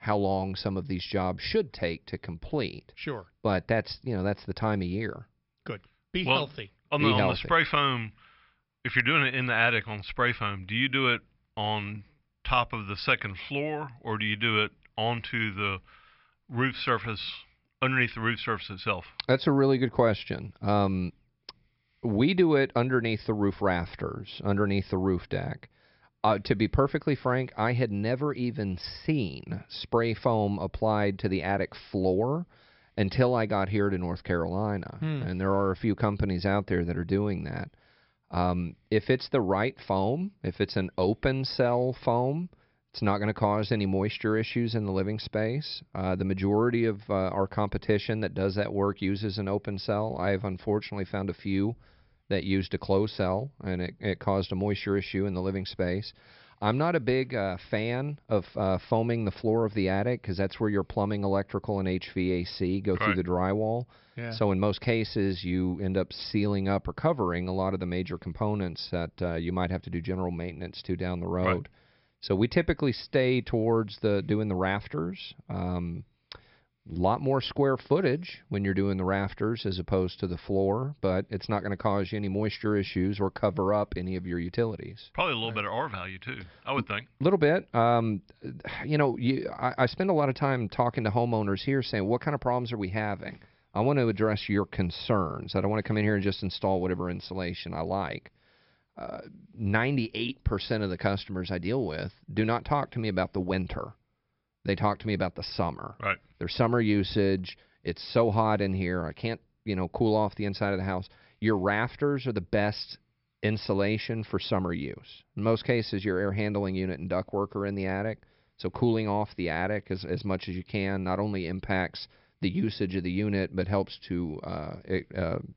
how long some of these jobs should take to complete. Sure. But that's you know that's the time of year. Good. Be, well, healthy. On be the, healthy. On the spray foam. If you're doing it in the attic on spray foam, do you do it on top of the second floor or do you do it onto the roof surface, underneath the roof surface itself? That's a really good question. Um, we do it underneath the roof rafters, underneath the roof deck. Uh, to be perfectly frank, I had never even seen spray foam applied to the attic floor until I got here to North Carolina. Hmm. And there are a few companies out there that are doing that. Um, if it's the right foam, if it's an open cell foam, it's not going to cause any moisture issues in the living space. Uh, the majority of uh, our competition that does that work uses an open cell. I have unfortunately found a few that used a closed cell and it, it caused a moisture issue in the living space. I'm not a big uh, fan of uh, foaming the floor of the attic because that's where your plumbing, electrical, and HVAC go right. through the drywall. Yeah. So, in most cases, you end up sealing up or covering a lot of the major components that uh, you might have to do general maintenance to down the road. Right. So, we typically stay towards the doing the rafters. Um, a lot more square footage when you're doing the rafters as opposed to the floor, but it's not going to cause you any moisture issues or cover up any of your utilities. Probably a little bit right. of R value, too, I would think. A little bit. Um, you know, you, I, I spend a lot of time talking to homeowners here saying, what kind of problems are we having? I want to address your concerns. I don't want to come in here and just install whatever insulation I like. Ninety-eight uh, percent of the customers I deal with do not talk to me about the winter. They talk to me about the summer. All right there's summer usage. it's so hot in here. I can't you know cool off the inside of the house. Your rafters are the best insulation for summer use. In most cases, your air handling unit and ductwork are in the attic. So cooling off the attic as, as much as you can not only impacts the usage of the unit but helps to uh, uh,